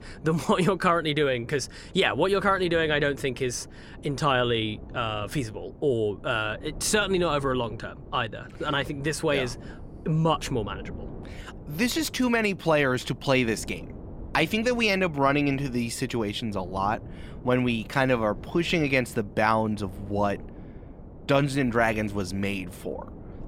than what you're currently doing because yeah what you're currently doing i don't think is entirely uh, feasible or uh, it's certainly not over a long term either and i think this way yeah. is much more manageable this is too many players to play this game i think that we end up running into these situations a lot when we kind of are pushing against the bounds of what dungeons and dragons was made for